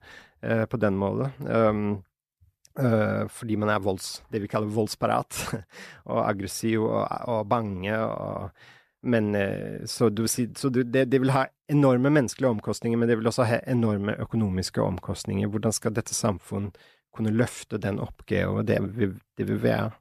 på den måde, um, uh, fordi man er volds, det vi kalder voldsparat og aggressiv og, og bange og... Men, så, du sige, så det, det vil ha enorme menneskelige omkostninger, men det vil også have enorme økonomiske omkostninger. Hvordan skal dette samfund kunne løfte den opgave, og det, det vil være